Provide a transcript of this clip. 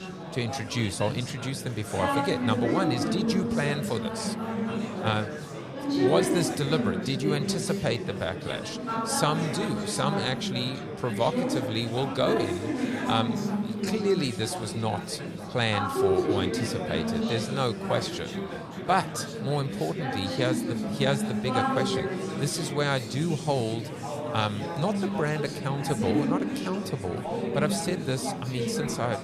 to introduce. I'll introduce them before I forget. Number one is: did you plan for this? Uh was this deliberate? Did you anticipate the backlash? Some do. Some actually provocatively will go in. Um, clearly this was not planned for or anticipated. There's no question. But more importantly, here's the here's the bigger question. This is where I do hold um, not the brand accountable, not accountable, but I've said this, I mean, since I